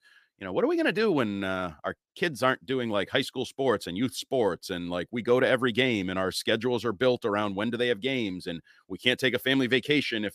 You know, what are we going to do when uh, our kids aren't doing like high school sports and youth sports? And like we go to every game and our schedules are built around when do they have games? And we can't take a family vacation if